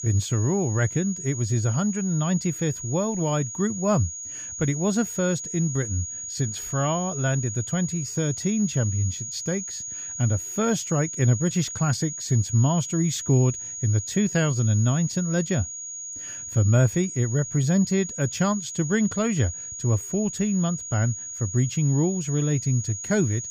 bin sarour reckoned it was his 195th worldwide group one but it was a first in Britain since Farrar landed the 2013 Championship stakes, and a first strike in a British classic since Mastery scored in the 2009 St. Ledger. For Murphy, it represented a chance to bring closure to a 14 month ban for breaching rules relating to COVID,